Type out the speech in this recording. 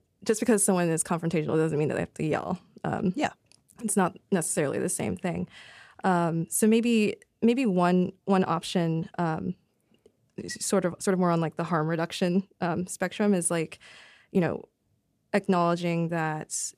just because someone is confrontational doesn't mean that they have to yell. Um, yeah. It's not necessarily the same thing, um so maybe maybe one one option um, sort of sort of more on like the harm reduction um, spectrum is like you know acknowledging that